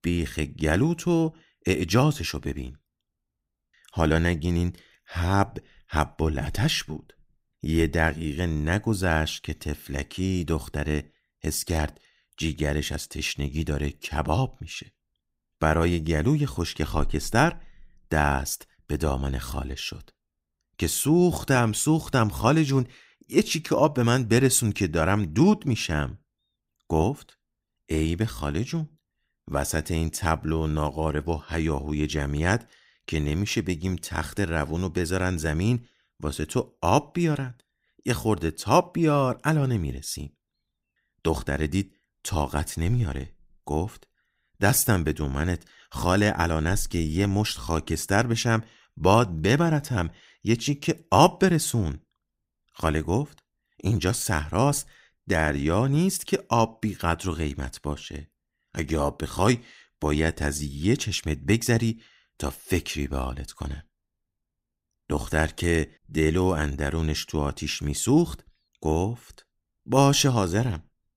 بیخ گلوت و اعجازشو ببین حالا نگینین حب حب و لتش بود یه دقیقه نگذشت که تفلکی دختره حس کرد جیگرش از تشنگی داره کباب میشه برای گلوی خشک خاکستر دست به دامن خاله شد که سوختم سوختم خاله جون یه چی که آب به من برسون که دارم دود میشم گفت ای به خاله جون وسط این تبل و ناقاره و هیاهوی جمعیت که نمیشه بگیم تخت روون بذارن زمین واسه تو آب بیارن یه خورده تاب بیار الان میرسیم دختر دید طاقت نمیاره گفت دستم به دومنت خاله الان است که یه مشت خاکستر بشم باد ببرتم یه چی که آب برسون خاله گفت اینجا صحراست دریا نیست که آب بیقدر و قیمت باشه اگه آب بخوای باید از یه چشمت بگذری تا فکری به حالت کنه. دختر که دل و اندرونش تو آتیش میسوخت گفت باشه حاضرم.